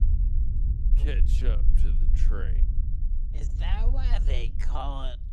catch up to the train. Is that why they call it